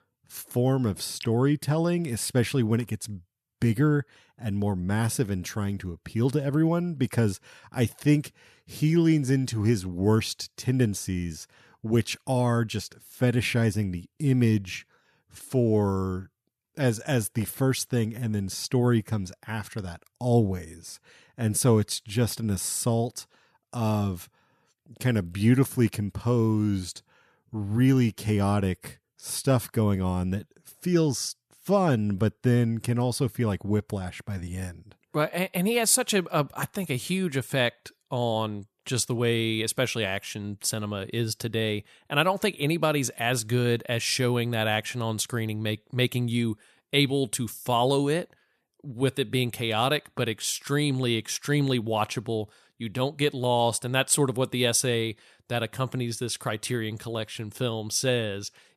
form of storytelling especially when it gets bigger and more massive and trying to appeal to everyone because i think he leans into his worst tendencies which are just fetishizing the image for as, as the first thing and then story comes after that always and so it's just an assault of kind of beautifully composed really chaotic stuff going on that feels fun but then can also feel like whiplash by the end. Right, and he has such a, a i think a huge effect on just the way especially action cinema is today and i don't think anybody's as good as showing that action on screening make, making you able to follow it with it being chaotic but extremely extremely watchable you don't get lost and that's sort of what the essay that accompanies this criterion collection film says